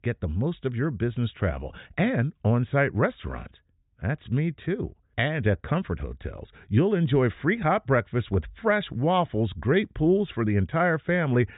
get the most of your business travel and on site restaurants. That's me too. And at Comfort Hotels, you'll enjoy free hot breakfast with fresh waffles, great pools for the entire family,